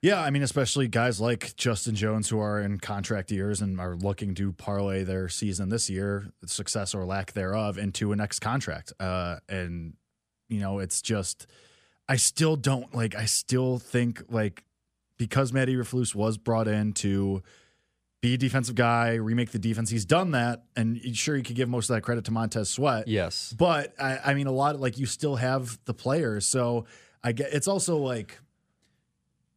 Yeah, I mean, especially guys like Justin Jones, who are in contract years and are looking to parlay their season this year, success or lack thereof, into a next contract. Uh, and, you know, it's just, I still don't like, I still think, like, because Matty Rifluse was brought in to be a defensive guy, remake the defense, he's done that. And you're sure, you could give most of that credit to Montez Sweat. Yes. But I, I mean, a lot, of, like, you still have the players. So I get, it's also like,